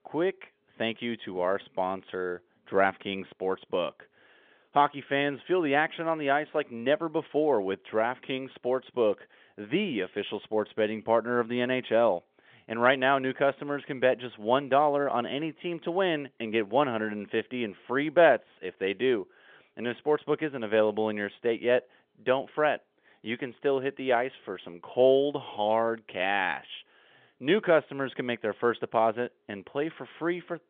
quick thank you to our sponsor, DraftKings Sportsbook. Hockey fans feel the action on the ice like never before with DraftKings Sportsbook, the official sports betting partner of the NHL. And right now, new customers can bet just $1 on any team to win and get $150 in free bets if they do. And if Sportsbook isn't available in your state yet, don't fret. You can still hit the ice for some cold, hard cash. New customers can make their first deposit and play for free for